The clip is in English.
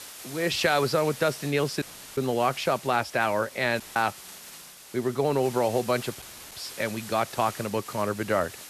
Wish I was on with Dustin Nielsen. doing the lock shop last hour and uh, we were going over a whole bunch of props and we got talking about Connor Bedard.